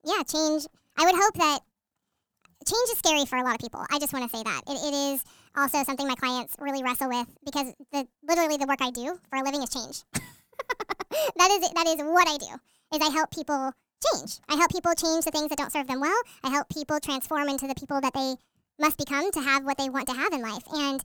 Yeah, change I would hope that Change is scary for a lot of people. I just want to say that it, it is also something my clients really wrestle with because the literally the work I do for a living is change. that is that is what I do, is I help people change. I help people change the things that don't serve them well. I help people transform into the people that they must become to have what they want to have in life and.